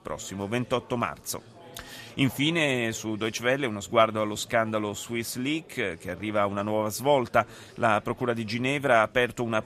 prossimo 28 marzo. Infine su Deutsche Welle uno sguardo allo scandalo Swiss Leak che arriva a una nuova svolta. La Procura di Ginevra ha aperto una